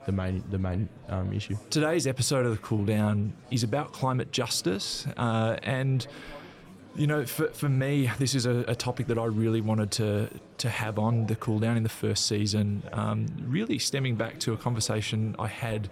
the main the main um, issue. Today's episode of the Cool Down is about climate justice uh, and. You know, for, for me, this is a, a topic that I really wanted to, to have on the cool down in the first season. Um, really, stemming back to a conversation I had